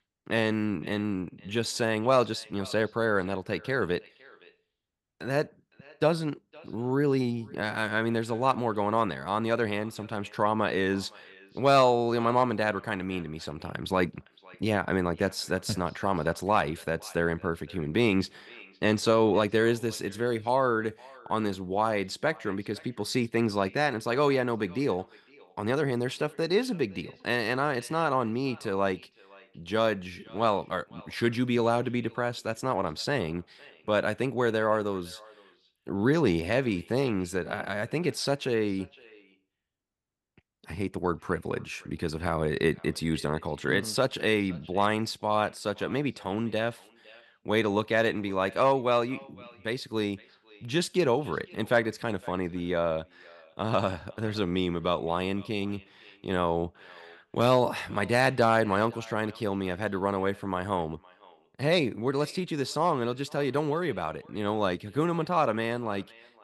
And and just saying, well, just you know, say a prayer and that'll take care of it. That doesn't really. I, I mean, there's a lot more going on there. On the other hand, sometimes trauma is. Well, you know, my mom and dad were kind of mean to me sometimes. Like, yeah, I mean, like that's, that's not trauma, that's life. That's they're imperfect human beings. And so like, there is this, it's very hard on this wide spectrum because people see things like that and it's like, oh yeah, no big deal. On the other hand, there's stuff that is a big deal. And, and I, it's not on me to like judge, well, are, should you be allowed to be depressed? That's not what I'm saying. But I think where there are those really heavy things that I, I think it's such a I hate the word privilege because of how it, it, it's used in our culture. Mm-hmm. It's such a blind spot, such a maybe tone deaf way to look at it and be like, oh, well, you basically just get over it. In fact, it's kind of funny. The uh, uh, There's a meme about Lion King. You know, well, my dad died. My uncle's trying to kill me. I've had to run away from my home. Hey, we're, let's teach you this song and it'll just tell you, don't worry about it. You know, like, Hakuna Matata, man. Like,